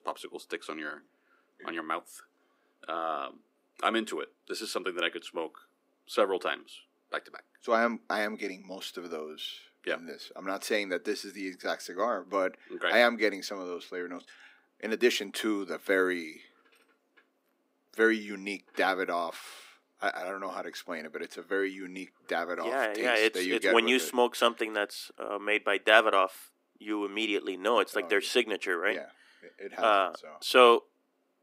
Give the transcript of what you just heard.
popsicle sticks on your on your mouth. Um, I'm into it. This is something that I could smoke several times back to back. So I am I am getting most of those yeah, this. I'm not saying that this is the exact cigar, but okay. I am getting some of those flavor notes. In addition to the very, very unique Davidoff, I, I don't know how to explain it, but it's a very unique Davidoff yeah, taste yeah, it's, that you it's, get. When you it. smoke something that's uh, made by Davidoff, you immediately know it's like oh, their okay. signature, right? Yeah. it, it has, uh, so,